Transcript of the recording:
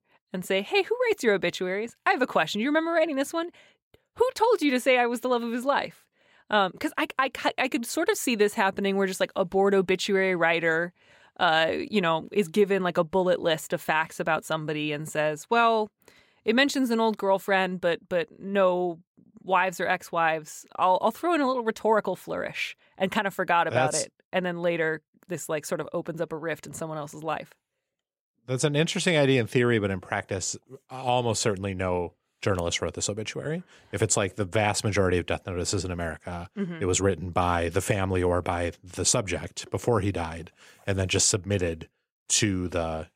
and say, hey, who writes your obituaries? I have a question. You remember writing this one? Who told you to say I was the love of his life? Because um, I, I, I could sort of see this happening where just like a bored obituary writer uh, you know, is given like a bullet list of facts about somebody, and says, "Well, it mentions an old girlfriend, but but no wives or ex wives." I'll I'll throw in a little rhetorical flourish and kind of forgot about that's, it, and then later this like sort of opens up a rift in someone else's life. That's an interesting idea in theory, but in practice, almost certainly no. Journalists wrote this obituary. If it's like the vast majority of death notices in America, mm-hmm. it was written by the family or by the subject before he died, and then just submitted to the